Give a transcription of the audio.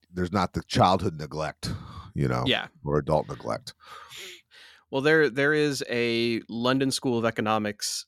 there's not the childhood neglect, you know, yeah, or adult neglect. Well, there there is a London School of Economics